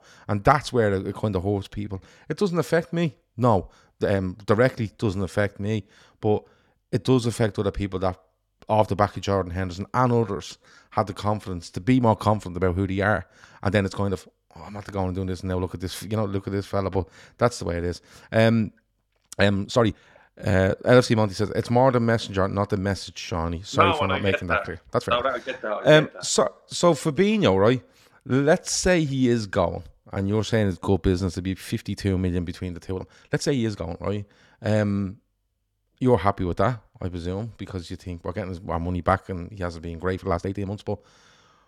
And that's where it kind of holds people. It doesn't affect me. No. The, um directly doesn't affect me. But it does affect other people that off the back of Jordan Henderson and others have the confidence to be more confident about who they are. And then it's kind of Oh, I'm not going and doing this, and now look at this. You know, look at this fella. But that's the way it is. Um, um, sorry. Uh, LFC Monty says it's more the messenger, not the message, Shawnee. Sorry no, for no, not I making that. that clear. That's fair. No, right. no I get that. I um, get that. so, so Fabinho, right? Let's say he is going, and you're saying it's good business It'd be fifty-two million between the two of them. Let's say he is going, right? Um, you're happy with that, I presume, because you think we're getting our money back, and he hasn't been great for the last eighteen months. But